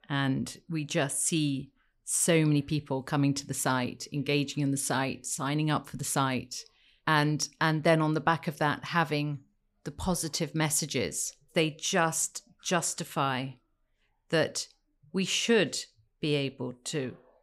and we just see so many people coming to the site, engaging in the site, signing up for the site and and then on the back of that having the positive messages they just justify that we should be able to